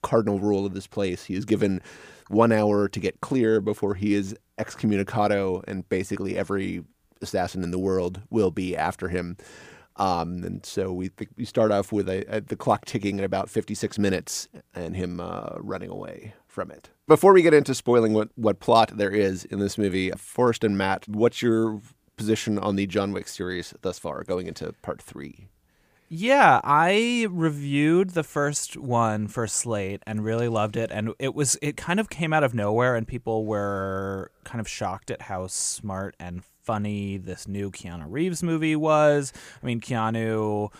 cardinal rule of this place. He is given one hour to get clear before he is excommunicado, and basically every assassin in the world will be after him. Um, and so we we start off with a, a, the clock ticking at about fifty six minutes, and him uh, running away from it. Before we get into spoiling what, what plot there is in this movie, Forrest and Matt, what's your position on the John Wick series thus far, going into part three? Yeah, I reviewed the first one for Slate and really loved it, and it was it kind of came out of nowhere, and people were kind of shocked at how smart and funny this new Keanu Reeves movie was i mean Keanu